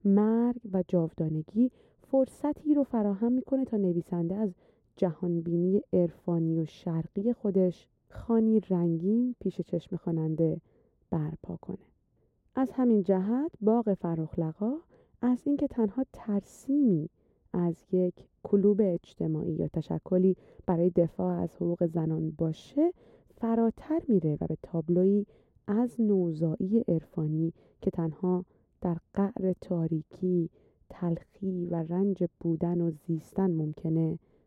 مرگ و جاودانگی فرصتی رو فراهم میکنه تا نویسنده از جهانبینی عرفانی و شرقی خودش خانی رنگین پیش چشم خواننده برپا کنه از همین جهت باغ فروخلقا از اینکه تنها ترسیمی از یک کلوب اجتماعی یا تشکلی برای دفاع از حقوق زنان باشه فراتر میره و به تابلوی از نوزایی ارفانی که تنها در قعر تاریکی تلخی و رنج بودن و زیستن ممکنه